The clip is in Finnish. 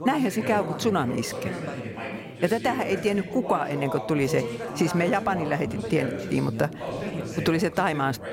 Näinhän se käy kuin tsunamiske. Ja tätähän ei tiennyt kukaan ennen kuin tuli se. Siis me Japanin lähetin tiennettiin, mutta... Kun tuli se Taimaan